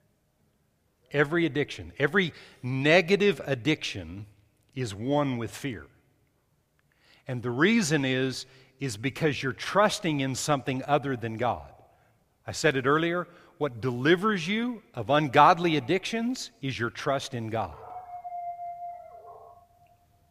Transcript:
Every addiction, every negative addiction is one with fear. And the reason is is because you're trusting in something other than God. I said it earlier, what delivers you of ungodly addictions is your trust in God.